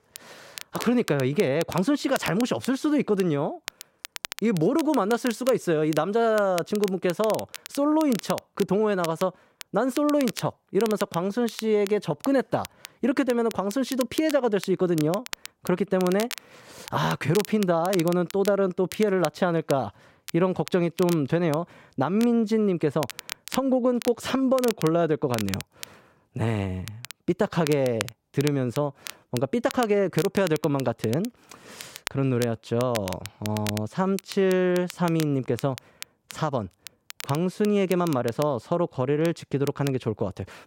아, 그러니까요. 이게 광순 씨가 잘못이 없을 수도 있거든요. 이게 모르고 만났을 수가 있어요. 이 남자친구분께서 솔로인 척, 그 동호회 나가서 난 솔로인 척 이러면서 광순 씨에게 접근했다. 이렇게 되면은 광순 씨도 피해자가 될수 있거든요. 그렇기 때문에 아 괴롭힌다. 이거는 또 다른 또 피해를 낳지 않을까 이런 걱정이 좀 되네요. 남민진님께서 선곡은 꼭 3번을 골라야 될것 같네요. 네 삐딱하게 들으면서 뭔가 삐딱하게 괴롭혀야 될 것만 같은 그런 노래였죠. 어 3732님께서 4번 광순이에게만 말해서 서로 거리를 지키도록 하는 게 좋을 것 같아요.